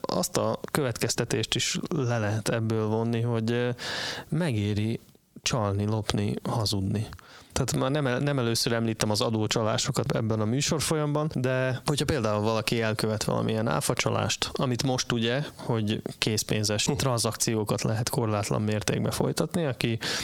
azt a következtetést is le lehet ebből vonni, hogy megéri csalni, lopni, hazudni. Tehát már nem, el, nem először említem az adócsalásokat ebben a műsor de hogyha például valaki elkövet valamilyen áfacsalást, amit most ugye, hogy készpénzes hát. tranzakciókat lehet korlátlan mértékben folytatni, aki